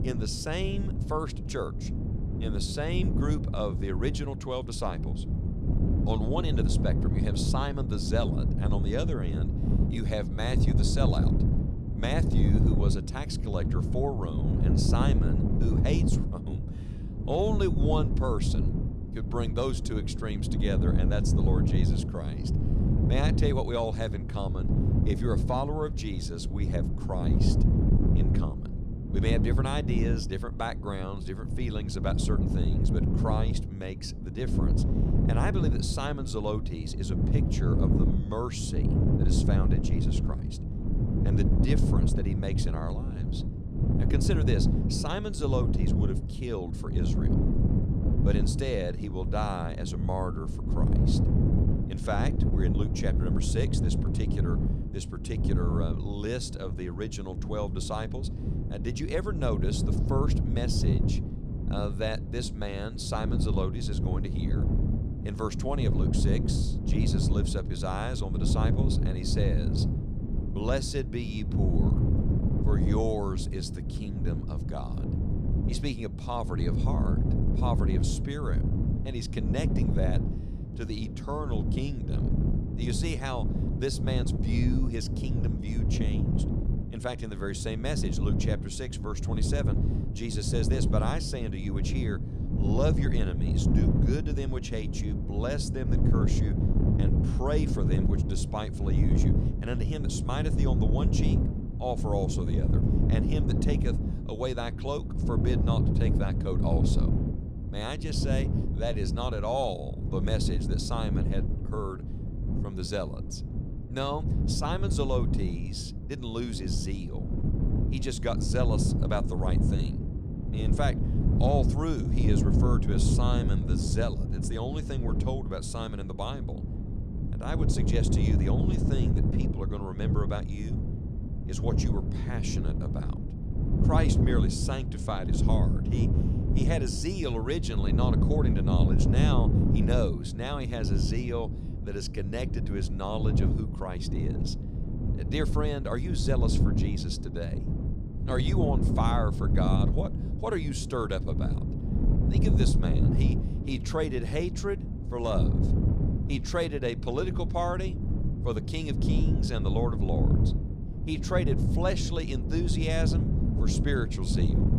In the same first church, in the same group of the original 12 disciples, on one end of the spectrum you have Simon the zealot, and on the other end you have Matthew the sellout. Matthew, who was a tax collector for Rome, and Simon, who hates Rome. Only one person could bring those two extremes together, and that's the Lord Jesus Christ. May I tell you what we all have in common? If you're a follower of Jesus, we have Christ in common. We may have different ideas, different backgrounds, different feelings about certain things, but Christ makes the difference. And I believe that Simon Zelotes is a picture of the mercy that is found in Jesus Christ and the difference that he makes in our lives. Now consider this. Simon Zelotes would have killed for Israel, but instead he will die as a martyr for Christ. In fact, we're in Luke chapter number 6, this particular, this particular uh, list of the original 12 disciples. Uh, did you ever notice the first message uh, that this man, Simon Zelotes, is going to hear? In verse 20 of Luke 6, Jesus lifts up his eyes on the disciples and he says, Blessed be ye poor. For yours is the kingdom of God. He's speaking of poverty of heart, poverty of spirit, and he's connecting that to the eternal kingdom. Do you see how this man's view, his kingdom view, changed? In fact, in the very same message, Luke chapter 6, verse 27, Jesus says this But I say unto you which hear, Love your enemies, do good to them which hate you, bless them that curse you, and pray for them which despitefully use you. And unto him that smiteth thee on the one cheek, Offer also the other. And him that taketh away thy cloak, forbid not to take thy coat also. May I just say that is not at all the message that Simon had heard from the zealots. No, Simon Zelotes didn't lose his zeal, he just got zealous about the right thing. In fact, all through he is referred to as Simon the Zealot. It's the only thing we're told about Simon in the Bible. And I would suggest to you the only thing that people are going to remember about you. Is what you were passionate about. Christ merely sanctified his heart. He, he had a zeal originally, not according to knowledge. Now he knows. Now he has a zeal that is connected to his knowledge of who Christ is. Uh, dear friend, are you zealous for Jesus today? Are you on fire for God? What, what are you stirred up about? Think of this man. He, he traded hatred for love, he traded a political party for the King of Kings and the Lord of Lords. He traded fleshly enthusiasm for spiritual zeal.